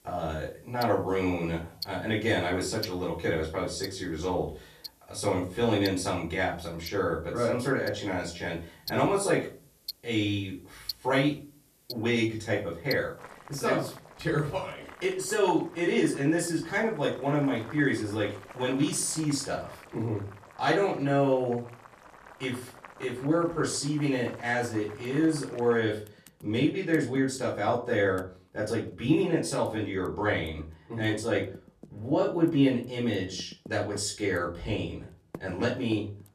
not a rune. Uh, and again, I was such a little kid; I was probably six years old. So I'm filling in some gaps, I'm sure, but right. some sort of etching on its chin, and almost like a fright wig type of hair. It sounds now, terrifying. It, so it is, and this is kind of like one of my theories: is like when we see stuff, mm-hmm. I don't know if if we're perceiving it as it is or if Maybe there's weird stuff out there that's like beaming itself into your brain, mm-hmm. and it's like, what would be an image that would scare pain and let me